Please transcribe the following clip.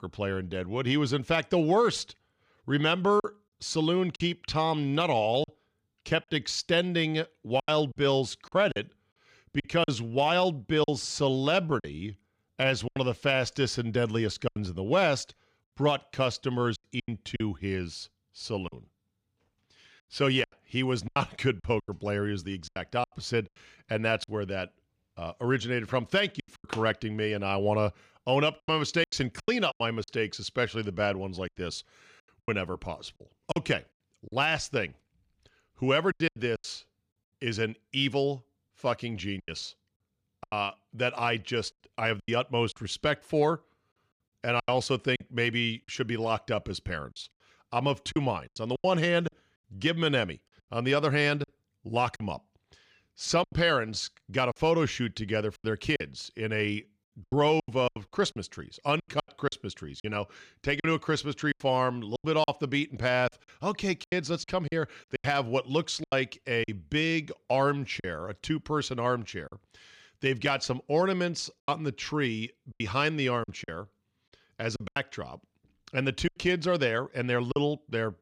player in Deadwood. He was in fact the worst. Remember, Saloon Keep Tom Nuttall kept extending Wild Bill's credit because Wild Bill's celebrity as one of the fastest and deadliest guns in the West brought customers into his saloon so yeah he was not a good poker player he was the exact opposite and that's where that uh, originated from thank you for correcting me and i want to own up to my mistakes and clean up my mistakes especially the bad ones like this whenever possible okay last thing whoever did this is an evil fucking genius uh, that i just i have the utmost respect for and i also think maybe should be locked up as parents i'm of two minds on the one hand give them an emmy on the other hand lock them up some parents got a photo shoot together for their kids in a grove of christmas trees uncut christmas trees you know take them to a christmas tree farm a little bit off the beaten path okay kids let's come here they have what looks like a big armchair a two person armchair they've got some ornaments on the tree behind the armchair as a backdrop and the two kids are there and they're little they're